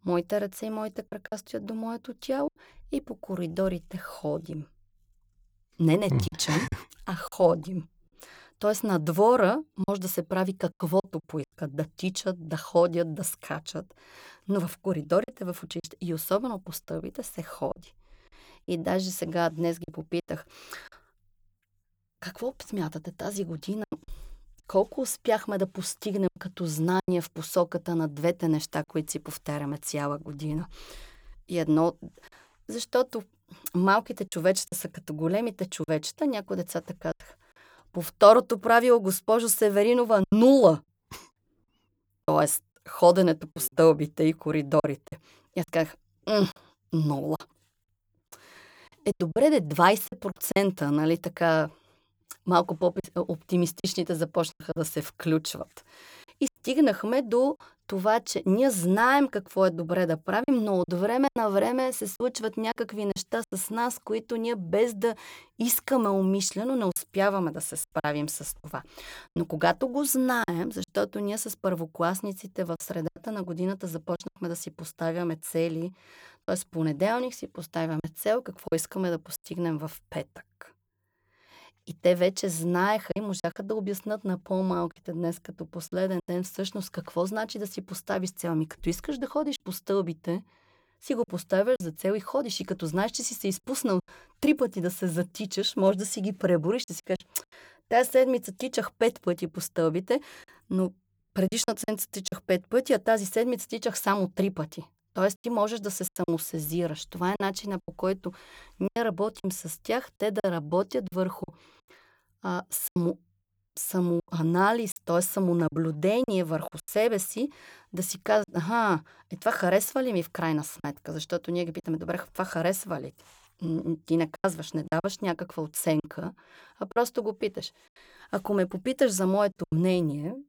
моите ръце и моите крака стоят до моето тяло и по коридорите ходим. Не не тичам, а ходим. Тоест на двора може да се прави каквото поискат. Да тичат, да ходят, да скачат. Но в коридорите, в училище и особено по стълбите се ходи. И даже сега, днес ги попитах: Какво смятате тази година? Колко успяхме да постигнем като знания в посоката на двете неща, които си повтаряме цяла година? И едно. Защото малките човечета са като големите човечета, някои децата казах. по Повторото правило, госпожо Северинова, нула! Тоест, ходенето по стълбите и коридорите. Аз казах нула! е добре да 20%, нали така, малко по-оптимистичните започнаха да се включват. И стигнахме до това, че ние знаем какво е добре да правим, но от време на време се случват някакви неща с нас, които ние без да искаме умишлено не успяваме да се справим с това. Но когато го знаем, защото ние с първокласниците в средата на годината започнахме да си поставяме цели, т.е. понеделник си поставяме цел какво искаме да постигнем в петък. И те вече знаеха и можаха да обяснат на по-малките днес като последен ден всъщност какво значи да си поставиш цел. И като искаш да ходиш по стълбите, си го поставяш за цел и ходиш. И като знаеш, че си се изпуснал три пъти да се затичаш, може да си ги пребориш, и да си кажеш тая седмица тичах пет пъти по стълбите, но предишната седмица тичах пет пъти, а тази седмица тичах само три пъти. Тоест, ти можеш да се самосезираш. Това е начина по който ние работим с тях, те да работят върху а, само, самоанализ, т.е. самонаблюдение върху себе си, да си казва аха, е това харесва ли ми в крайна сметка? Защото ние ги питаме, добре, това харесва ли? М- ти не казваш, не даваш някаква оценка, а просто го питаш. Ако ме попиташ за моето мнение,